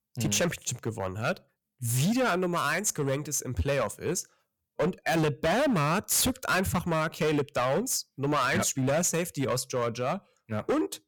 die mhm. Championship gewonnen hat, wieder an Nummer eins gerankt ist im Playoff ist. Und Alabama zückt einfach mal Caleb Downs, Nummer eins ja. Spieler, Safety aus Georgia. Ja. Und